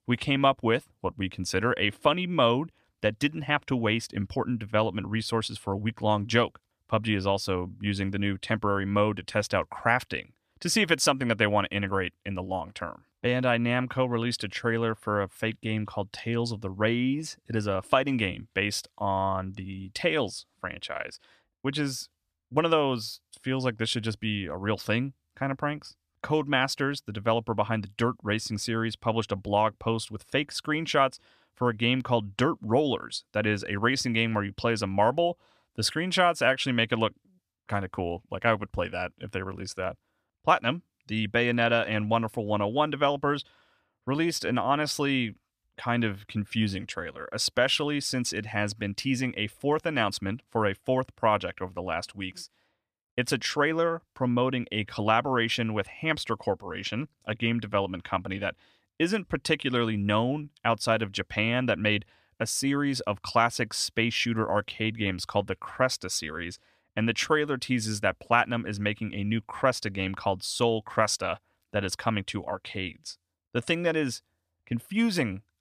we came up with what we consider a funny mode that didn't have to waste important development resources for a week long joke. PUBG is also using the new temporary mode to test out crafting to see if it's something that they want to integrate in the long term. Bandai Namco released a trailer for a fake game called Tales of the Rays. It is a fighting game based on the Tales franchise, which is one of those feels like this should just be a real thing kind of pranks. Codemasters, the developer behind the Dirt Racing series, published a blog post with fake screenshots for a game called Dirt Rollers. That is a racing game where you play as a marble. The screenshots actually make it look kind of cool. Like I would play that if they released that. Platinum. The Bayonetta and Wonderful 101 developers released an honestly kind of confusing trailer, especially since it has been teasing a fourth announcement for a fourth project over the last weeks. It's a trailer promoting a collaboration with Hamster Corporation, a game development company that isn't particularly known outside of Japan, that made a series of classic space shooter arcade games called the Cresta series. And the trailer teases that Platinum is making a new Cresta game called Soul Cresta that is coming to arcades. The thing that is confusing